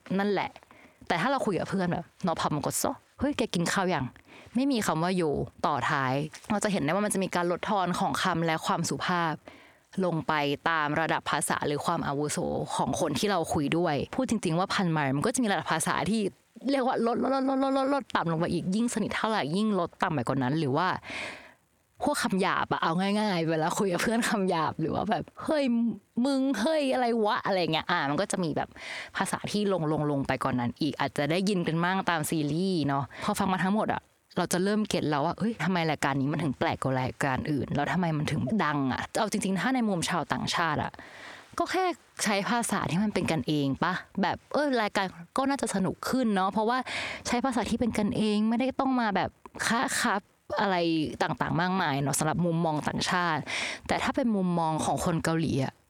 นั่นแหละแต่ถ้าเราคุยกับเพื่อนแบบนพนมกสอเซฮ้ยแกกินข้าวอย่างไม่มีคําว่าโยต่อท้ายเราจะเห็นได้ว่ามันจะมีการลดทอนของคําและความสุภาพลงไปตามระดับภาษาหรือความอาวุโสของคนที่เราคุยด้วยพูดจริงๆว่าพันใหม่มันก็จะมีระดับภาษาที่เรียกว่าลดลดลดลดลดลดต่ำลงไปอีกยิ่งสนิทเท่าไหร่ยิ่งลดต่ำไปกว่านั้นหรือว่าพวกคำหยาบะเอาง่ายๆเวลาคุยกับเพื่อนคำหยาบหรือว่าแบบเฮ้ยมึงเฮ้ยอะไรวะอะไรเงี้ยอ่ะมันก็จะมีแบบภาษาที่ลงๆๆไปก่อนนั้นอีกอาจจะได้ยินกันบ้างตามซีรีส์เนาะพอฟังมาทั้งหมดอ่ะเราจะเริ่มเก็ีแล้วว่าเฮ้ยทำไมรายการนี้มันถึงแปลกกว่ารายการอื่นเราทำไมมันถึงดังอ่ะเอาจริงๆถ้าในมุมชาวต่างชาติอ่ะก็แค่ใช้ภาษาที่มันเป็นกันเองปะแบบเอรายการก็น่าจะสนุกขึ้นเนาะเพราะว่าใช้ภาษาที่เป็นกันเองไม่ได้ต้องมาแบบค้าคับอะไรต่างๆมากมายเนาะสำหรับมุมมองต่างชาติแต่ถ้าเป็นมุมมองของคนเกาหลีอ่ะ